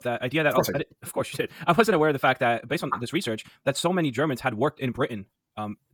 that idea that of course, oh, I did. I did, of course you did I wasn't aware of the fact that based on this research that so many Germans had worked in Britain, um,